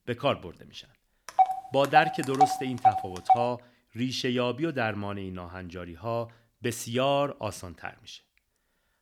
به کار برده میشن با درک درست این تفاوت ها یابی و درمان این ناهنجاری‌ها ها بسیار آسان تر میشه